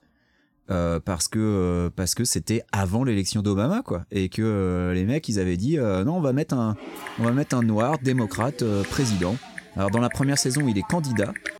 Euh, parce, que, euh, parce que c'était avant l'élection d'Obama, quoi. Et que euh, les mecs, ils avaient dit, euh, non, on va mettre un... On va mettre un noir démocrate euh, président. Alors dans la première saison, il est candidat,